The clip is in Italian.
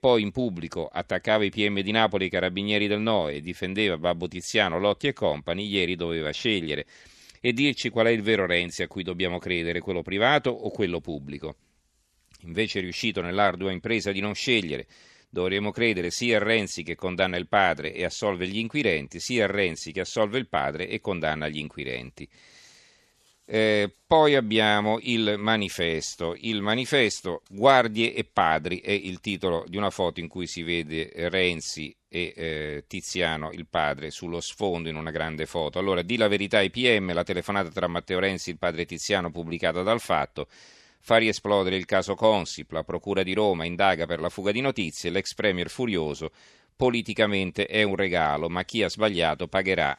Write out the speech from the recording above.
poi in pubblico attaccava i PM di Napoli e i Carabinieri del Noe e difendeva Babbo Tiziano, Lotti e compagni, ieri doveva scegliere e dirci qual è il vero Renzi a cui dobbiamo credere: quello privato o quello pubblico. Invece, è riuscito nell'ardua impresa di non scegliere, Dovremmo credere sia a Renzi che condanna il padre e assolve gli inquirenti, sia a Renzi che assolve il padre e condanna gli inquirenti. Eh, poi abbiamo il manifesto: il manifesto, guardie e padri, è il titolo di una foto in cui si vede Renzi e eh, Tiziano, il padre, sullo sfondo in una grande foto. Allora, di la verità IPM, la telefonata tra Matteo Renzi e il padre e Tiziano, pubblicata dal Fatto. Fa riesplodere il caso Consip, la Procura di Roma indaga per la fuga di notizie. L'ex Premier furioso politicamente è un regalo. Ma chi ha sbagliato pagherà